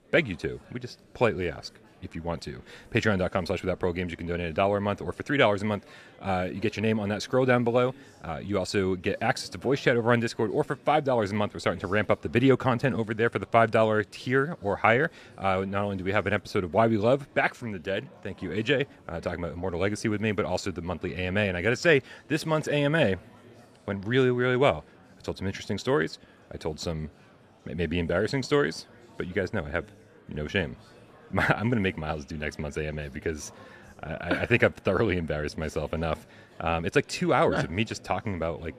beg you to. We just politely ask. If you want to patreoncom slash games, you can donate a dollar a month, or for three dollars a month, uh, you get your name on that scroll down below. Uh, you also get access to voice chat over on Discord, or for five dollars a month, we're starting to ramp up the video content over there for the five dollar tier or higher. Uh, not only do we have an episode of Why We Love Back from the Dead, thank you AJ, uh, talking about Immortal Legacy with me, but also the monthly AMA. And I got to say, this month's AMA went really, really well. I told some interesting stories. I told some maybe embarrassing stories, but you guys know I have no shame. My, i'm gonna make miles do next month's ama because I, I think i've thoroughly embarrassed myself enough um it's like two hours yeah. of me just talking about like